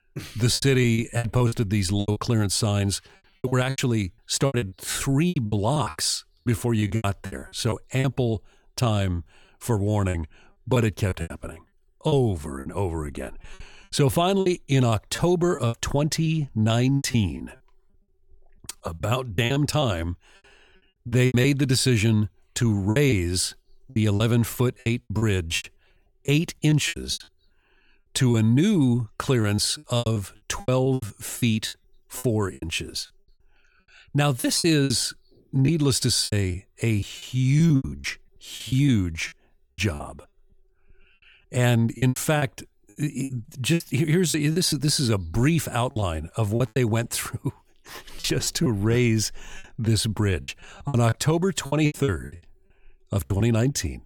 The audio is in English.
the city had posted these low clearance signs that were actually started 3 blocks before you got there so ample time for warning but it kept happening over and over again. So finally, in October of 2019, about damn time, they made the decision to raise the 11 foot 8 bridge 8 inches to a new clearance of 12 feet 4 inches. Now, this is, needless to say, a huge, huge job. And in fact, just here's a, this, is, this is a brief outline of what they went through just to raise this bridge. On October 23rd of 2019,